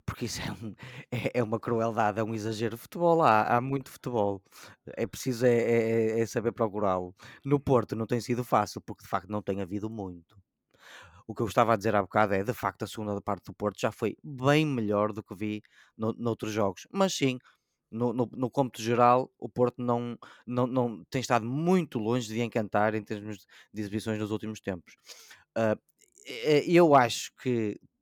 porque isso é uma crueldade, é um exagero, futebol há, há muito futebol, é preciso é, é, é saber procurá-lo, no Porto não tem sido fácil, porque de facto não tem havido muito, o que eu estava a dizer há bocado é de facto a segunda parte do Porto já foi bem melhor do que vi no, noutros jogos, mas sim, no, no, no cômputo geral, o Porto não, não, não tem estado muito longe de encantar em termos de exibições nos últimos tempos. Uh, eu acho que